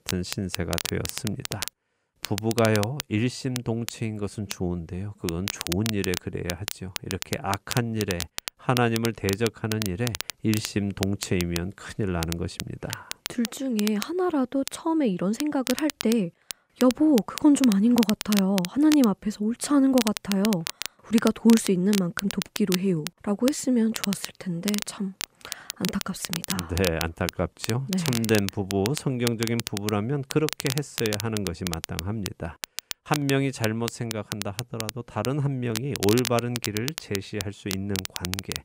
신세가 되었습니다. 부부가요. 일심동체인 것은 좋은데요. 그건 좋은 일에 그래야 하죠. 이렇게 악한 일에 하나님을 대적하는 일에 일심동체이면 큰일 나는 것입니다. 둘 중에 하나라도 처음에 이런 생각을 할때 여보 그건 좀 아닌 것 같아요. 하나님 앞에서 옳지 않은 것 같아요. 우리가 도울 수 있는 만큼 돕기로 해요. 라고 했으면 좋았을 텐데 참. 안타깝습니다. 네, 안타깝죠. 네. 참된 부부, 성경적인 부부라면 그렇게 했어야 하는 것이 마땅합니다. 한 명이 잘못 생각한다 하더라도 다른 한 명이 올바른 길을 제시할 수 있는 관계,